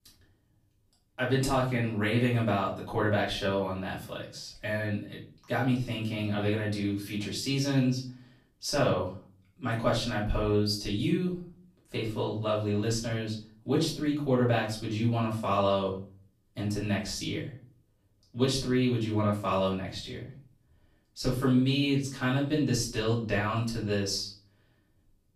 i've been talking raving about the quarterback show on netflix and it got me thinking are they going to do future seasons so my question i pose to you faithful lovely listeners which three quarterbacks would you want to follow into next year? Which three would you want to follow next year? So for me, it's kind of been distilled down to this